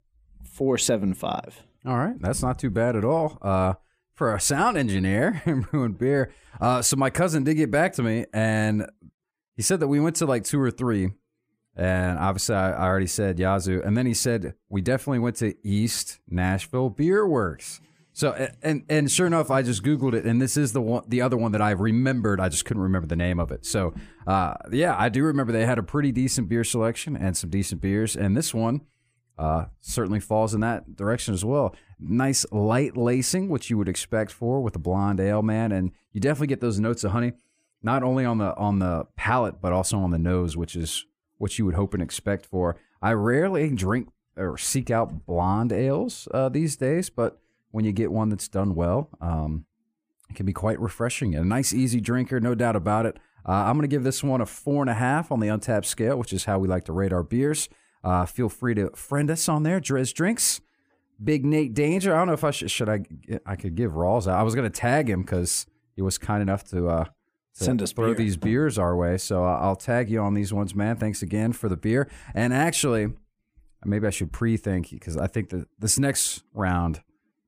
All right. That's not too bad at all uh, for a sound engineer and brewing beer. Uh, so, my cousin did get back to me and he said that we went to like two or three. And obviously, I already said Yazoo. And then he said we definitely went to East Nashville Beer Works. So and and sure enough, I just googled it, and this is the one, the other one that I've remembered. I just couldn't remember the name of it. So, uh, yeah, I do remember they had a pretty decent beer selection and some decent beers, and this one uh, certainly falls in that direction as well. Nice light lacing, which you would expect for with a blonde ale, man, and you definitely get those notes of honey, not only on the on the palate but also on the nose, which is what you would hope and expect for. I rarely drink or seek out blonde ales uh, these days, but. When you get one that's done well, um, it can be quite refreshing. and a nice, easy drinker, no doubt about it. Uh, I'm gonna give this one a four and a half on the Untapped scale, which is how we like to rate our beers. Uh, feel free to friend us on there, Drez Drinks, Big Nate Danger. I don't know if I should. should I I could give Rawls. Out. I was gonna tag him because he was kind enough to, uh, to send us throw beer. these beers our way. So I'll tag you on these ones, man. Thanks again for the beer. And actually, maybe I should pre thank you because I think that this next round.